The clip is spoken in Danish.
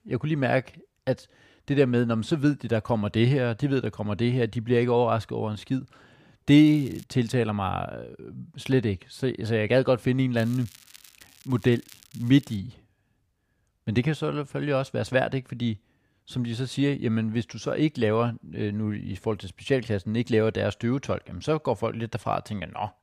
jeg kunne lige mærke, at det der med, når man så ved de, der kommer det her, de ved, at der kommer det her, de bliver ikke overrasket over en skid, det tiltaler mig slet ikke. Så altså jeg gad godt finde en eller anden model midt i. Men det kan så selvfølgelig også være svært, ikke, fordi som de så siger, jamen hvis du så ikke laver, nu i forhold til specialklassen, ikke laver deres døvetolk, jamen så går folk lidt derfra og tænker, nå,